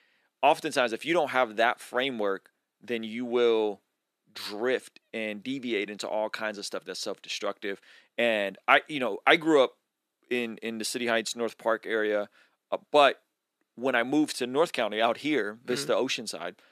oftentimes if you don't have that framework then you will drift and deviate into all kinds of stuff that's self-destructive and i you know i grew up in in the city heights north park area uh, but when i moved to north county out here this the mm-hmm. ocean